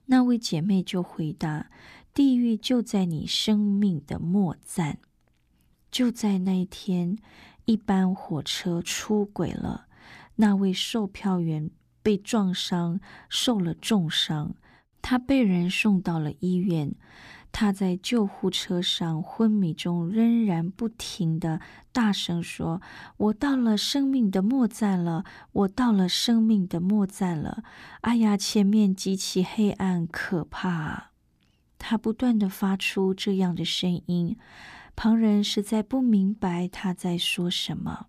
那位姐妹就回答：“地狱就在你生命的末站。”就在那一天，一班火车出轨了，那位售票员被撞伤，受了重伤，他被人送到了医院。他在救护车上昏迷中，仍然不停地大声说：“我到了生命的末站了，我到了生命的末站了，哎、啊、呀，前面极其黑暗可怕啊！”他不断地发出这样的声音，旁人实在不明白他在说什么